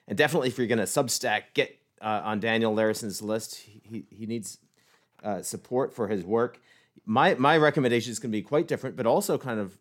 and definitely, if you're going to substack, get uh, on Daniel Larison's list. He he needs uh, support for his work. My my recommendation is going to be quite different, but also kind of uh,